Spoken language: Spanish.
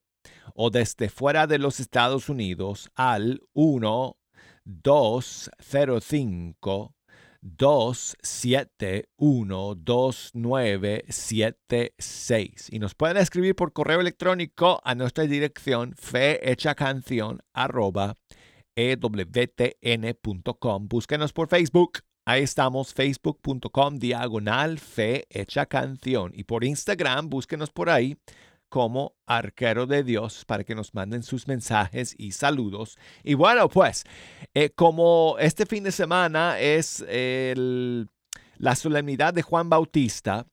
o desde fuera de los Estados Unidos al uno 1- 205 271 2976 y nos pueden escribir por correo electrónico a nuestra dirección Hecha canción arroba E-W-T-N.com. búsquenos por facebook ahí estamos facebook.com diagonal fe Hecha canción y por instagram búsquenos por ahí como arquero de Dios, para que nos manden sus mensajes y saludos. Y bueno, pues eh, como este fin de semana es el, la solemnidad de Juan Bautista,